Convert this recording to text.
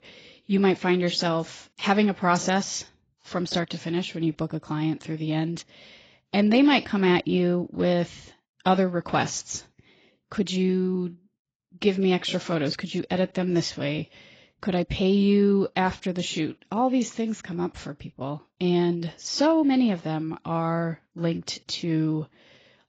you might find yourself having a process from start to finish when you book a client through the end, and they might come at you with other requests. Could you give me extra photos? Could you edit them this way? could i pay you after the shoot all these things come up for people and so many of them are linked to